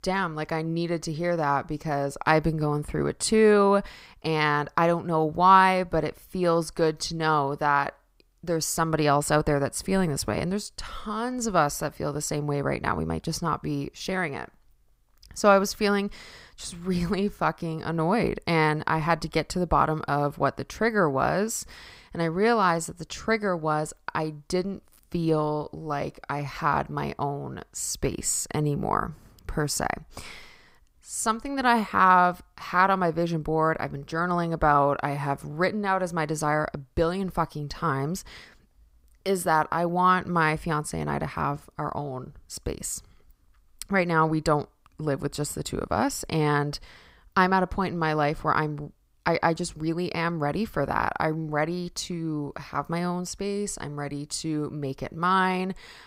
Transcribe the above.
Damn, like I needed to hear that because I've been going through it too. And I don't know why, but it feels good to know that there's somebody else out there that's feeling this way. And there's tons of us that feel the same way right now. We might just not be sharing it. So I was feeling just really fucking annoyed. And I had to get to the bottom of what the trigger was. And I realized that the trigger was I didn't feel like I had my own space anymore. Per se. Something that I have had on my vision board, I've been journaling about, I have written out as my desire a billion fucking times is that I want my fiance and I to have our own space. Right now, we don't live with just the two of us, and I'm at a point in my life where I'm I, I just really am ready for that. I'm ready to have my own space. I'm ready to make it mine.